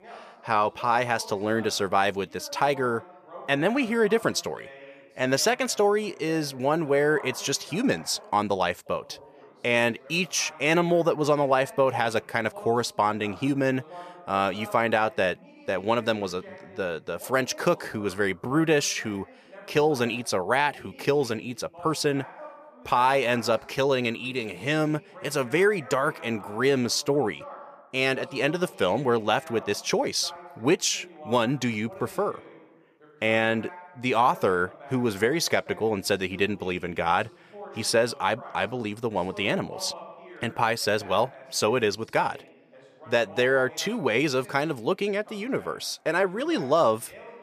how Pi has to learn to survive with this tiger. And then we hear a different story. And the second story is one where it's just humans on the lifeboat and each animal that was on the lifeboat has a kind of corresponding human. Uh, you find out that, that one of them was a, the, the French cook who was very brutish, who kills and eats a rat who kills and eats a person pie ends up killing and eating him. It's a very dark and grim story. And at the end of the film, we're left with this choice, which one do you prefer? And, the author, who was very skeptical and said that he didn't believe in God, he says, I, I believe the one with the animals. And Pi says, Well, so it is with God. That there are two ways of kind of looking at the universe. And I really love